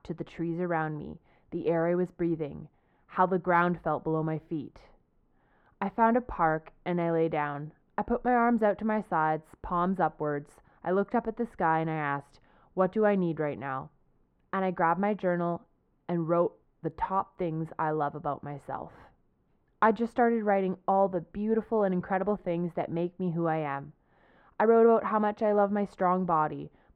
to the trees around me, the air I was breathing, how the ground felt below my feet. I found a park and I lay down. I put my arms out to my sides, palms upwards. I looked up at the sky and I asked, What do I need right now? And I grabbed my journal and wrote. The top things I love about myself. I just started writing all the beautiful and incredible things that make me who I am. I wrote about how much I love my strong body,